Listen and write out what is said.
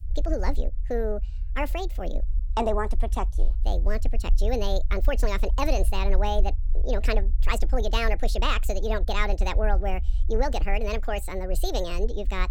people who love you, who are afraid for you. And they want to protect you. They want to protect you, and they unfortunately often evidence that in a way that. You know, kind of tries to pull you down or push you back so that you don't get out into that world where you will get hurt. And then, of course, on the receiving end, you've got